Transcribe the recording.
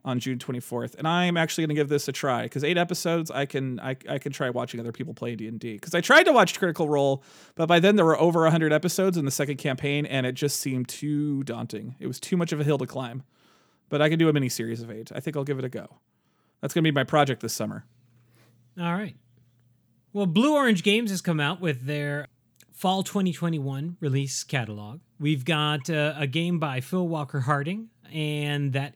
on June 24th and I'm actually going to give this a try cuz eight episodes I can I, I can try watching other people play D&D cuz I tried to watch Critical Role but by then there were over 100 episodes in the second campaign and it just seemed too daunting. It was too much of a hill to climb. But I can do a mini series of eight. I think I'll give it a go. That's going to be my project this summer. All right. Well, Blue Orange Games has come out with their Fall 2021 release catalog. We've got uh, a game by Phil Walker Harding and that